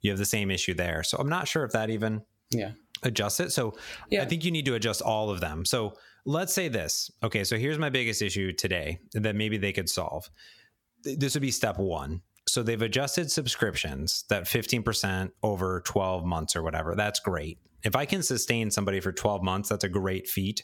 you have the same issue there so i'm not sure if that even yeah adjusts it so yeah. i think you need to adjust all of them so let's say this okay so here's my biggest issue today that maybe they could solve this would be step one so they've adjusted subscriptions that 15% over 12 months or whatever that's great if i can sustain somebody for 12 months that's a great feat